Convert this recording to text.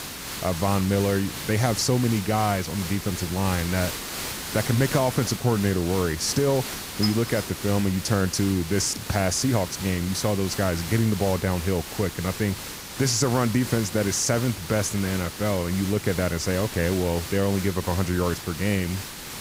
uh, Von Miller. They have so many guys on the defensive line that that can make an offensive coordinator worry. Still, when you look at the film and you turn to this past Seahawks game, you saw those guys getting the ball downhill quick. And I think this is a run defense that is seventh best in the NFL. And you look at that and say, okay, well, they only give up 100 yards per game.